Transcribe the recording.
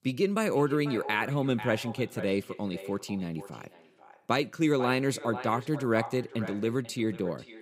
begin by ordering your at-home impression kit today for only $14.95 bite clear aligners are doctor directed and delivered to your door